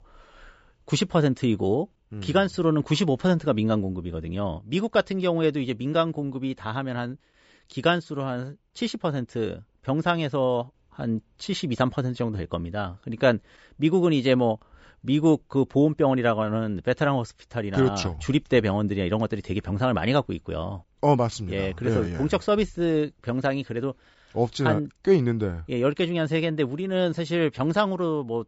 90%이고 음. 기간수로는 95%가 민간 공급이거든요. 미국 같은 경우에도 이제 민간 공급이 다 하면 한 기간수로 한70% 병상에서 한 72, 3% 정도 될 겁니다. 그러니까 미국은 이제 뭐 미국 그보험병원이라고 하는 베테랑 호스피탈이나 그렇죠. 주립대 병원들이 나 이런 것들이 되게 병상을 많이 갖고 있고요. 어, 맞습니다. 예, 그래서 예, 예. 공적 서비스 병상이 그래도. 없지는, 꽤 있는데. 예, 10개 중에 한세개인데 우리는 사실 병상으로 뭐